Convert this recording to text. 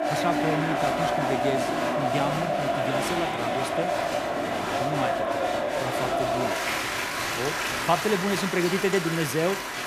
Așa că nu uita, atunci când în îndeamnă, motivează la dragoste și nu numai atâta, la fapte bune. O, oh. faptele bune sunt pregătite de Dumnezeu,